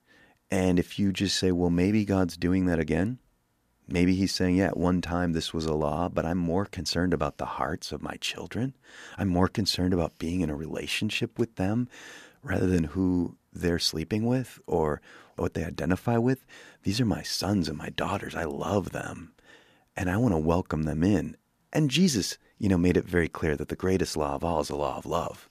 And if you just say, Well, maybe God's doing that again maybe he's saying yeah at one time this was a law but i'm more concerned about the hearts of my children i'm more concerned about being in a relationship with them rather than who they're sleeping with or what they identify with. these are my sons and my daughters i love them and i want to welcome them in and jesus you know made it very clear that the greatest law of all is the law of love